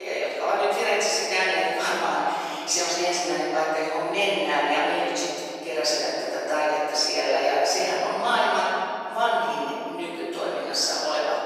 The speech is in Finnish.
ja jotka ovat nyt Firenzessä käyneet, niin varmaan se on se ensimmäinen paikka, johon mennään ja Medicit keräsivät tätä taidetta siellä ja sehän on maailman vanhin nykytoiminnassa oleva